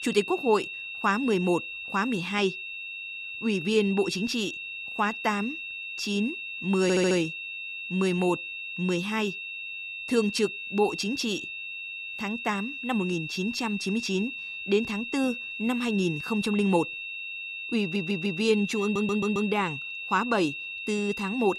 Chủ tịch Quốc hội khóa 11, khóa 12, Ủy viên Bộ Chính trị khóa 8, 9, 10, 11, 12. Thường trực Bộ Chính trị tháng 8 năm 1999 đến tháng 4 năm 2001. Ủy viên Trung ương Đảng khóa 7 từ tháng 1